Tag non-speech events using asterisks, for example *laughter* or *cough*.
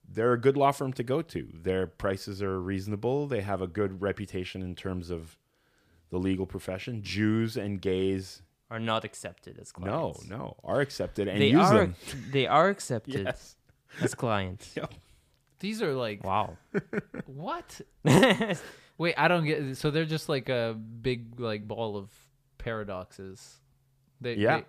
they're a good law firm to go to. Their prices are reasonable. They have a good reputation in terms of the legal profession. Jews and gays are not accepted as clients no no are accepted and they, use are, them. they are accepted *laughs* yes. as clients yep. these are like wow what *laughs* wait i don't get so they're just like a big like ball of paradoxes they yeah they,